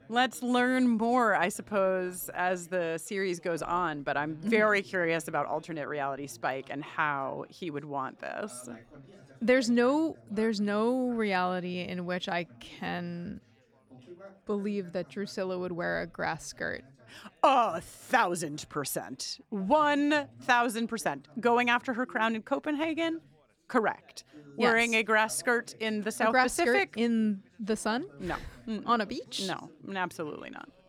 Let's learn more, I suppose, as the series goes on. But I'm very curious about alternate reality Spike and how he would want this. There's no there's no reality in which I can believe that Drusilla would wear a grass skirt. A thousand percent. One thousand percent. Going after her crown in Copenhagen? Correct. Wearing yes. a grass skirt in the South Pacific? In the sun? No. On a beach? No, absolutely not.